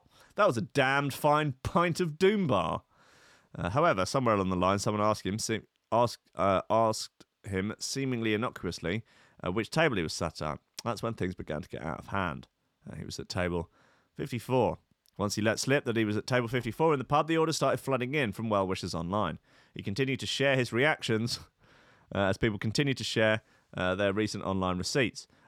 that was a damned fine pint of Doombar. Uh, however, somewhere along the line, someone asked him, se- asked, uh, asked him seemingly innocuously, uh, which table he was sat at. That's when things began to get out of hand. Uh, he was at table 54. Once he let slip that he was at table 54 in the pub, the order started flooding in from well wishers online. He continued to share his reactions. Uh, as people continue to share uh, their recent online receipts.